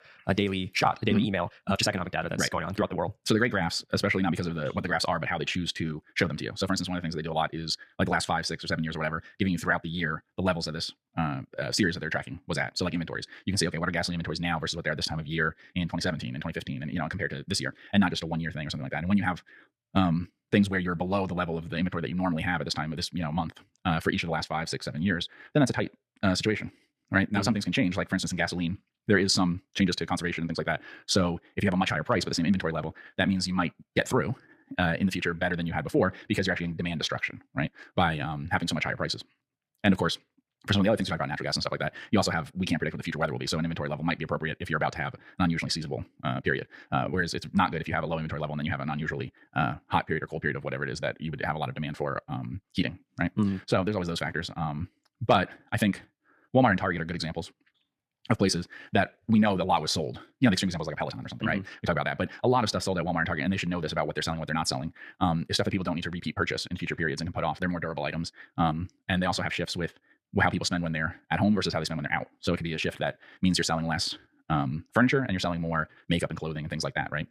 a daily shot, a daily mm-hmm. email of just economic data that's right. going on throughout the world. So they're great graphs, especially not because of the what the graphs are, but how they choose to show them to you. So for instance, one of the things that they do a lot is like the last five, six, or seven years or whatever, giving you throughout the year the levels of this uh, uh series that they're tracking was at. So like inventories. You can see okay, what are gasoline inventories now versus what they are this time of year in 2017 and 2015 and you know compared to this year and not just a one year thing or something like that. And when you have um Things where you're below the level of the inventory that you normally have at this time of this you know month uh, for each of the last five, six, seven years, then that's a tight uh, situation, right? Mm-hmm. Now some things can change, like for instance in gasoline, there is some changes to conservation and things like that. So if you have a much higher price but the same inventory level, that means you might get through uh, in the future better than you had before because you're actually getting demand destruction. Right by um, having so much higher prices. And of course, for some of the other things we talked about, natural gas and stuff like that, you also have we can't predict what the future weather will be. So, an inventory level might be appropriate if you're about to have an unusually seasonable uh, period. Uh, whereas, it's not good if you have a low inventory level and then you have an unusually uh, hot period or cold period of whatever it is that you would have a lot of demand for um, heating. Right. Mm-hmm. So there's always those factors. Um, but I think Walmart and Target are good examples of places that we know the lot was sold. You know, the extreme example is like a Peloton or something, mm-hmm. right? We talk about that. But a lot of stuff sold at Walmart and Target, and they should know this about what they're selling and what they're not selling, um, is stuff that people don't need to repeat purchase in future periods and can put off. They're more durable items. Um, and they also have shifts with, how people spend when they're at home versus how they spend when they're out. So it could be a shift that means you're selling less um, furniture and you're selling more makeup and clothing and things like that, right?